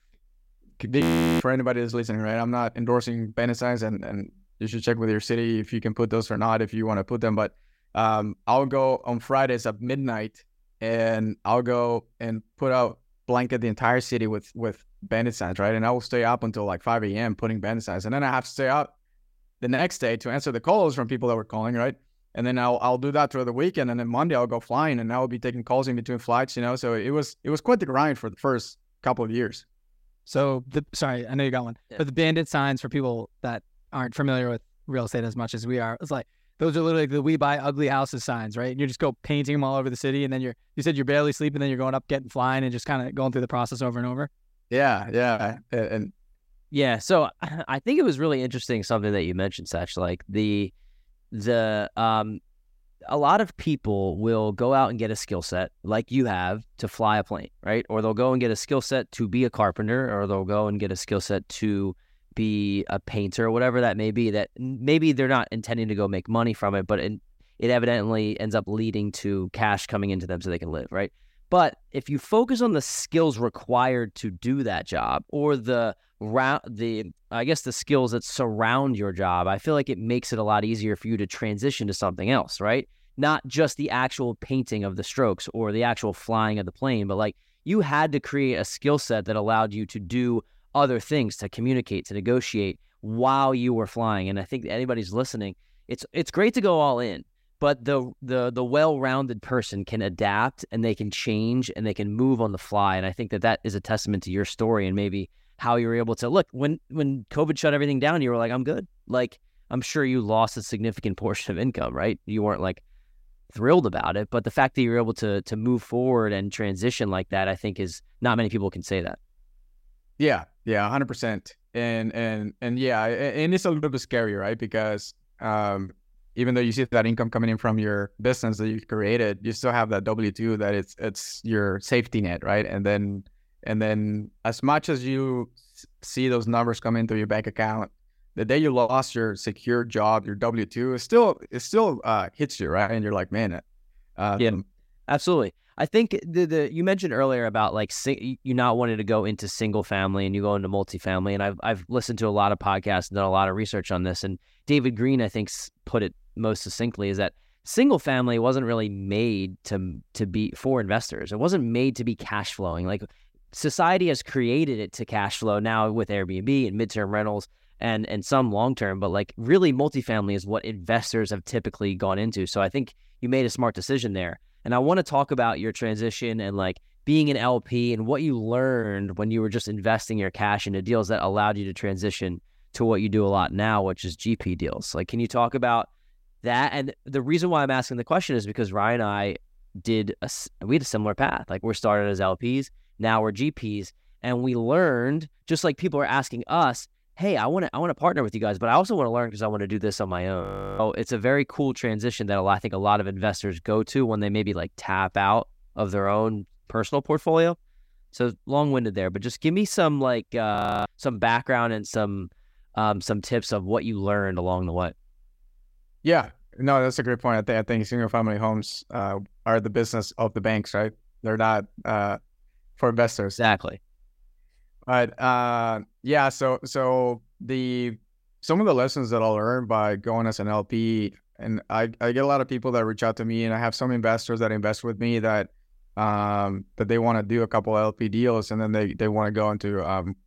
big for anybody that's listening right i'm not endorsing bandit signs and, and you should check with your city if you can put those or not if you want to put them. But um, I'll go on Fridays at midnight and I'll go and put out blanket the entire city with with bandit signs, right? And I will stay up until like five a.m. putting bandit signs, and then I have to stay up the next day to answer the calls from people that were calling, right? And then I'll, I'll do that through the weekend, and then Monday I'll go flying, and I will be taking calls in between flights, you know. So it was it was quite the grind for the first couple of years. So the sorry, I know you got one, yeah. but the bandit signs for people that. Aren't familiar with real estate as much as we are. It's like those are literally like the we buy ugly houses signs, right? And you just go painting them all over the city. And then you're, you said you're barely sleeping, then you're going up, getting flying and just kind of going through the process over and over. Yeah. Yeah. I, and yeah. So I think it was really interesting something that you mentioned, such Like the, the, um, a lot of people will go out and get a skill set like you have to fly a plane, right? Or they'll go and get a skill set to be a carpenter or they'll go and get a skill set to, be a painter or whatever that may be that maybe they're not intending to go make money from it but it evidently ends up leading to cash coming into them so they can live right but if you focus on the skills required to do that job or the the i guess the skills that surround your job i feel like it makes it a lot easier for you to transition to something else right not just the actual painting of the strokes or the actual flying of the plane but like you had to create a skill set that allowed you to do other things to communicate to negotiate while you were flying and I think anybody's listening it's it's great to go all in but the the the well-rounded person can adapt and they can change and they can move on the fly and I think that that is a testament to your story and maybe how you were able to look when when covid shut everything down you were like I'm good like I'm sure you lost a significant portion of income right you weren't like thrilled about it but the fact that you're able to to move forward and transition like that I think is not many people can say that yeah, yeah, hundred percent, and and and yeah, and it's a little bit scary, right? Because um, even though you see that income coming in from your business that you created, you still have that W two that it's it's your safety net, right? And then and then as much as you see those numbers come into your bank account, the day you lost your secure job, your W two, it still it still uh, hits you, right? And you're like, man, uh, yeah, absolutely. I think the, the you mentioned earlier about like you not wanting to go into single family and you go into multifamily and I've I've listened to a lot of podcasts and done a lot of research on this and David Green I think put it most succinctly is that single family wasn't really made to to be for investors it wasn't made to be cash flowing like society has created it to cash flow now with Airbnb and midterm rentals and and some long term but like really multifamily is what investors have typically gone into so I think you made a smart decision there and i want to talk about your transition and like being an lp and what you learned when you were just investing your cash into deals that allowed you to transition to what you do a lot now which is gp deals like can you talk about that and the reason why i'm asking the question is because ryan and i did a, we had a similar path like we're started as lps now we're gps and we learned just like people are asking us Hey, I want to I partner with you guys, but I also want to learn because I want to do this on my own. it's a very cool transition that I think a lot of investors go to when they maybe like tap out of their own personal portfolio. So long winded there, but just give me some like um, some background and some um, some tips of what you learned along the way. Yeah. No, that's a great point. I think single I think family homes uh, are the business of the banks, right? They're not uh, for investors. Exactly. But uh, yeah, so so the some of the lessons that I learned by going as an LP, and I, I get a lot of people that reach out to me, and I have some investors that invest with me that um that they want to do a couple of LP deals, and then they, they want to go into um